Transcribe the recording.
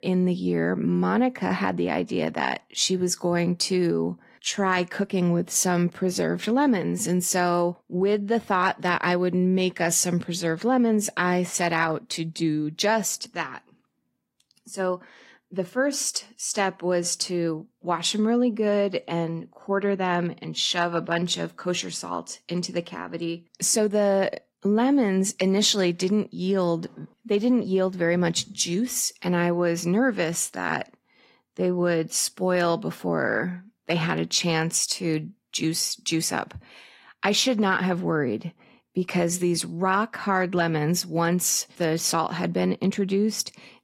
in the year Monica had the idea that she was going to try cooking with some preserved lemons and so with the thought that I would make us some preserved lemons I set out to do just that. So the first step was to wash them really good and quarter them and shove a bunch of kosher salt into the cavity. So the Lemons initially didn't yield they didn't yield very much juice and I was nervous that they would spoil before they had a chance to juice juice up I should not have worried because these rock hard lemons once the salt had been introduced